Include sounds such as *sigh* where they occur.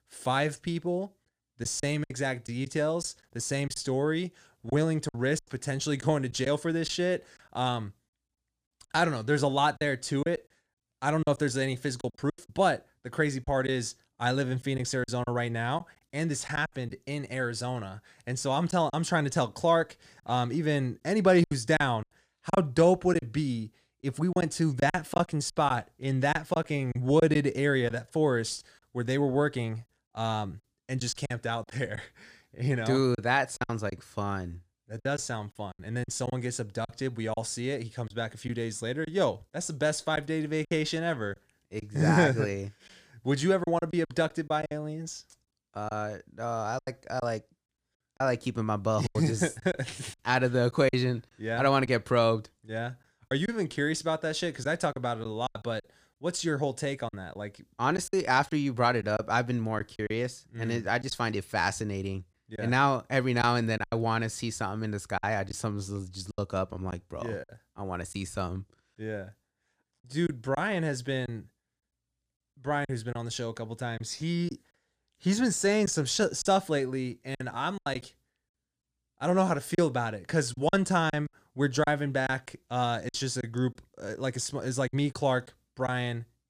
five people, the same exact details, the same story, willing to risk potentially going to jail for this shit. Um, I don't know. There's a lot there to it. I don't know if there's any physical proof, but the crazy part is, I live in Phoenix, Arizona, right now, and this happened in Arizona. And so I'm telling, I'm trying to tell Clark, um, even anybody who's down, how dope would it be? If we went to that fucking spot in that fucking wooded area, that forest, where they were working, um, and just camped out there, you know, dude, that sounds like fun. That does sound fun. And then someone gets abducted, we all see it. He comes back a few days later. Yo, that's the best five day vacation ever. Exactly. *laughs* Would you ever want to be abducted by aliens? Uh, no, I like, I like, I like keeping my butthole just *laughs* out of the equation. Yeah. I don't want to get probed. Yeah. Are you even curious about that shit because i talk about it a lot but what's your whole take on that like honestly after you brought it up i've been more curious mm-hmm. and it, i just find it fascinating yeah. and now every now and then i want to see something in the sky i just sometimes I'll just look up i'm like bro yeah. i want to see something yeah dude brian has been brian who's been on the show a couple times he he's been saying some sh- stuff lately and i'm like i don't know how to feel about it because one time we're driving back uh, it's just a group uh, like a, it's like me clark brian